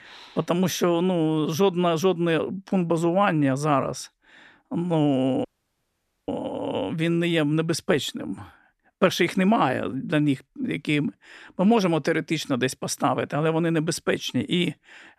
тому що ну, жодна, жодне пункт базування зараз ну, він не є небезпечним. Перших немає для них, які ми можемо теоретично десь поставити, але вони небезпечні. І